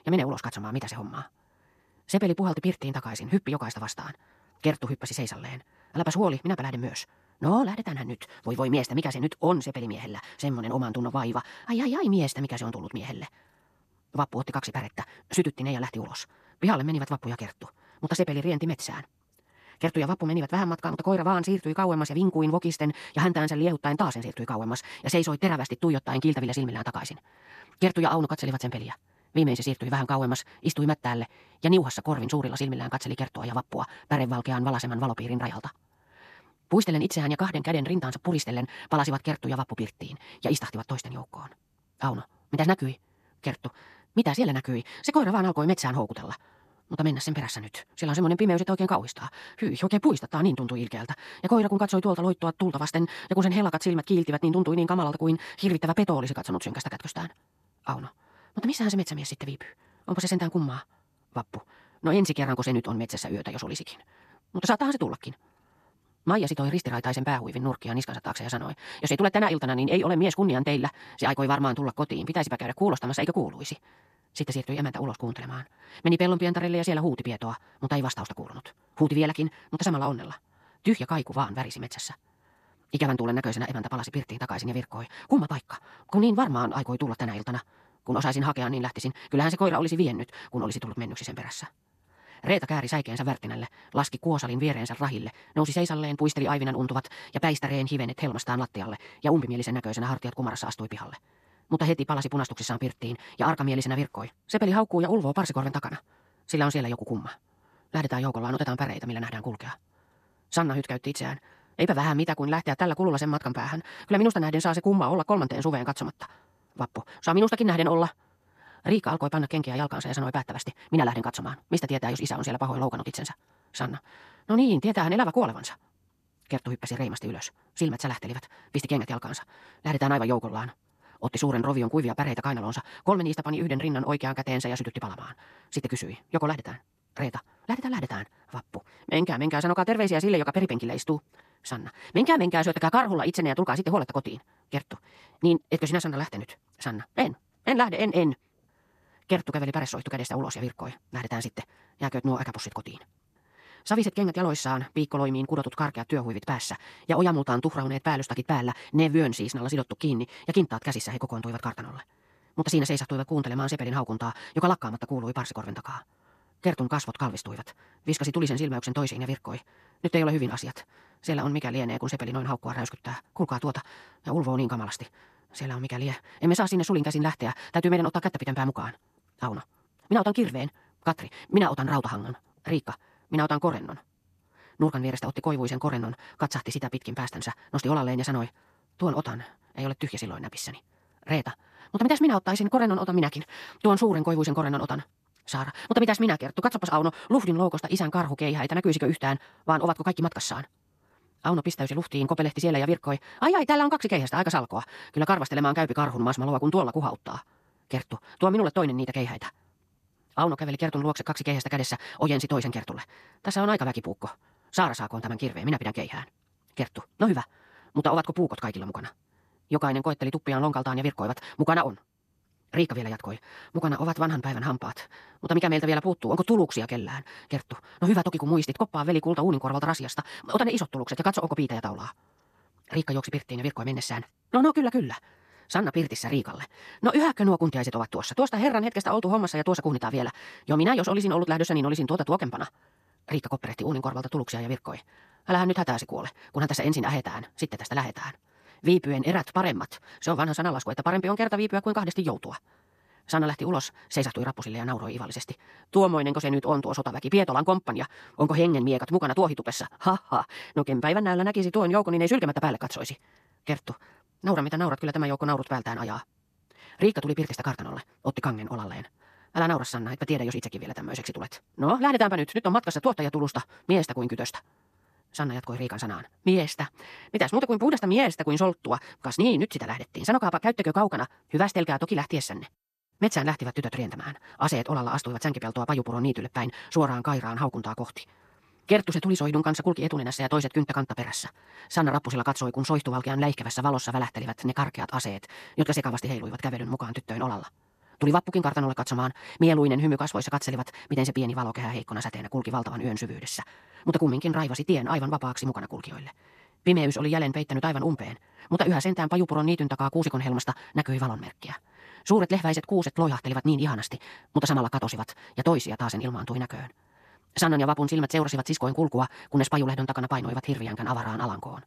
ja mene ulos katsomaan, mitä se hommaa. Sepeli puhalti pirttiin takaisin, hyppi jokaista vastaan. Kerttu hyppäsi seisalleen. Äläpäs huoli, minäpä lähden myös. No, lähdetäänhän nyt. Voi voi miestä, mikä se nyt on sepelimiehellä. Semmonen oman tunnon vaiva. Ai ai ai miestä, mikä se on tullut miehelle. Vappu otti kaksi pärettä, sytytti ne ja lähti ulos. Pihalle menivät Vappu ja Kerttu, mutta sepeli rienti metsään. Kerttu ja Vappu menivät vähän matkaa, mutta koira vaan siirtyi kauemmas ja vinkuin vokisten ja häntäänsä liehuttaen taasen siirtyi kauemmas ja seisoi terävästi tuijottaen kiiltävillä silmillään takaisin. Kerttu ja Auno katselivat sen peliä. Viimein se siirtyi vähän kauemmas, istui mättäälle ja niuhassa korvin suurilla silmillään katseli kertoa ja vappua pärevalkeaan valaseman valopiirin rajalta. Puistellen itseään ja kahden käden rintaansa puristellen palasivat kerttu ja vappupirttiin ja istahtivat toisten joukkoon. Auno, mitä näkyi? Kerttu, mitä siellä näkyi? Se koira vaan alkoi metsään houkutella. Mutta mennä sen perässä nyt. Siellä on semmoinen pimeys, että oikein kauhistaa. Hyy, oikein puistattaa, niin tuntui ilkeältä. Ja koira, kun katsoi tuolta loittoa tulta vasten, ja kun sen helakat silmät kiiltivät, niin tuntui niin kamalalta kuin hirvittävä peto olisi katsonut synkästä kätköstään. Auno. Mutta missähän se metsämies sitten viipyy? Onpa se sentään kummaa? Vappu. No ensi kerran, kun se nyt on metsässä yötä, jos olisikin mutta saattaahan se tullakin. Maija sitoi ristiraitaisen päähuivin nurkkia niskansa taakse ja sanoi, jos ei tule tänä iltana, niin ei ole mies kunnian teillä. Se aikoi varmaan tulla kotiin, pitäisipä käydä kuulostamassa, eikö kuuluisi. Sitten siirtyi emäntä ulos kuuntelemaan. Meni pellon pientarelle ja siellä huuti pietoa, mutta ei vastausta kuulunut. Huuti vieläkin, mutta samalla onnella tyhjä kaiku vaan värisi metsässä. Ikävän tuulen näköisenä emäntä palasi pirttiin takaisin ja virkkoi. Kumma paikka, kun niin varmaan aikoi tulla tänä iltana. Kun osaisin hakea, niin lähtisin. Kyllähän se koira olisi viennyt, kun olisi tullut mennyksi sen perässä. Reeta kääri säikeensä värttinälle, laski kuosalin viereensä rahille nousi seisalleen, puisteli aivinan untuvat ja päistäreen hivenet helmastaan lattialle ja umpimielisen näköisenä hartiat kumarassa astui pihalle. Mutta heti palasi punastuksissaan pirttiin ja arkamielisenä virkkoi. Sepeli haukkuu ja ulvoo parsikorven takana. Sillä on siellä joku kumma. Lähdetään joukollaan, otetaan päreitä, millä nähdään kulkea. Sanna hytkäytti itseään. Eipä vähän mitä kuin lähteä tällä kululla sen matkan päähän. Kyllä minusta nähden saa se kumma olla kolmanteen suveen katsomatta. Vappu, saa minustakin nähden olla. Riika alkoi panna kenkiä jalkaansa ja sanoi päättävästi, minä lähden katsomaan. Mistä tietää, jos isä on siellä pahoin loukannut itsensä? Sanna, no niin, tietää hän elävä kuolevansa. Kerttu hyppäsi reimasti ylös. Silmät lähtelivät pisti kengät jalkaansa. Lähdetään aivan joukollaan. Otti suuren rovion kuivia päreitä kainaloonsa. Kolme niistä pani yhden rinnan oikeaan käteensä ja sytytti palamaan. Sitten kysyi, joko lähdetään? Reeta, lähdetään, lähdetään. Vappu, menkää, menkää, sanokaa terveisiä sille, joka peripenkillä istuu. Sanna, menkää, menkää, syöttäkää karhulla itsenne ja tulkaa sitten huoletta kotiin. Kerttu, niin Etkö sinä, Sanna, lähtenyt? Sanna. En. En lähde, en, en. Kerttu käveli päressoittu kädestä ulos ja virkkoi. Lähdetään sitten. Jääkööt nuo äkäpussit kotiin. Saviset kengät jaloissaan, piikkoloimiin kudotut karkeat työhuivit päässä ja ojamultaan tuhrauneet päällystakit päällä, ne vyön siisnalla sidottu kiinni ja kintaat käsissä he kokoontuivat kartanolle mutta siinä seisahtuivat kuuntelemaan sepelin haukuntaa, joka lakkaamatta kuului parsikorven takaa. Kertun kasvot kalvistuivat. Viskasi tulisen silmäyksen toisiin ja virkkoi. Nyt ei ole hyvin asiat. Siellä on mikä lienee, kun sepeli noin haukkua räyskyttää. Kulkaa tuota ja ulvoo niin kamalasti. Siellä on mikä lie. Emme saa sinne sulin käsin lähteä. Täytyy meidän ottaa kättä pitempää mukaan. Auno, minä otan kirveen. Katri, minä otan rautahangon. Riikka, minä otan korennon. Nurkan vierestä otti koivuisen korennon, katsahti sitä pitkin päästänsä, nosti olalleen ja sanoi: Tuon otan ei ole tyhjä silloin näpissäni. Reeta, mutta mitäs minä ottaisin? Korennon otan minäkin. Tuon suuren koivuisen korennon otan. Saara. Mutta mitäs minä kerttu? Katsopas Auno, Luhdin loukosta isän karhukeihäitä. Näkyisikö yhtään, vaan ovatko kaikki matkassaan? Auno pistäysi luhtiin, kopelehti siellä ja virkkoi. Ai ai, täällä on kaksi keihästä, aika salkoa. Kyllä karvastelemaan käypi karhun masmaloa, kun tuolla kuhauttaa. Kerttu, tuo minulle toinen niitä keihäitä. Auno käveli Kertun luokse kaksi keihästä kädessä, ojensi toisen Kertulle. Tässä on aika väkipuukko. Saara saako on tämän kirveen, minä pidän keihään. Kerttu. No hyvä. Mutta ovatko puukot kaikilla mukana? Jokainen koetteli tuppiaan lonkaltaan ja virkkoivat. Mukana on. Riikka vielä jatkoi. Mukana ovat vanhan päivän hampaat. Mutta mikä meiltä vielä puuttuu? Onko tuluksia kellään? Kerttu. No hyvä toki kun muistit. Koppaa veli kulta uuninkorvalta rasiasta. Ota ne isot tulukset ja katso onko piitäjä taulaa. Riikka juoksi pirttiin ja virkkoi mennessään. No no kyllä kyllä. Sanna pirtissä Riikalle. No yhäkkö nuo kuntiaiset ovat tuossa. Tuosta herran hetkestä oltu hommassa ja tuossa kuhnitaan vielä. Jo minä, jos olisin ollut lähdössä, niin olisin tuota tuokempana. Riikka kopperehti uunin korvalta tuluksia ja virkkoi. Älähän nyt hätäsi kuole, kunhan tässä ensin ähetään, sitten tästä lähetään. Viipyen erät paremmat. Se on vanha sananlasku, että parempi on kerta viipyä kuin kahdesti joutua. Sanna lähti ulos, seisahtui rappusille ja nauroi ivallisesti. Tuomoinenko se nyt on tuo sotaväki, Pietolan komppania? Onko hengen miekat mukana tuohitupessa? Ha! Ha, no ken päivän näöllä näkisi tuon joukon, niin ei sylkemättä päälle katsoisi. Kerttu. Naura mitä naurat, kyllä tämä joukko naurut päältään ajaa. Riikka tuli pirtistä kartanolle, otti kangen olalleen. Älä naura, Sanna, etpä tiedä, jos itsekin vielä tämmöiseksi tulet. No, lähdetäänpä nyt. Nyt on matkassa tuottajatulusta, miestä kuin kytöstä. Sanna jatkoi Riikan sanaan. Miestä. Mitäs muuta kuin puhdasta miestä kuin solttua. Kas niin, nyt sitä lähdettiin. Sanokaapa, käyttäkö kaukana. Hyvästelkää toki lähtiessänne. Metsään lähtivät tytöt rientämään. Aseet olalla astuivat sänkipeltoa pajupuron niitylle päin, suoraan kairaan haukuntaa kohti. Kerttu se tulisoidun kanssa kulki etunenässä ja toiset kynttä kantta perässä. Sanna Rappusilla katsoi, kun soihtuvalkean läihkävässä valossa välähtelivät ne karkeat aseet, jotka sekavasti heiluivat kävelyn mukaan tyttöön olalla. Tuli vappukin kartanolle katsomaan, mieluinen hymy kasvoissa katselivat, miten se pieni valokehä heikkona säteenä kulki valtavan yön syvyydessä, mutta kumminkin raivasi tien aivan vapaaksi mukana kulkijoille. Pimeys oli jälen peittänyt aivan umpeen, mutta yhä sentään pajupuron niityn takaa kuusikon helmasta näkyi valonmerkkiä. Suuret lehväiset kuuset loihahtelivat niin ihanasti, mutta samalla katosivat ja toisia taasen ilmaantui näköön. Sannan ja vapun silmät seurasivat siskoin kulkua, kunnes pajulehdon takana painoivat hirviänkään avaraan alankoon.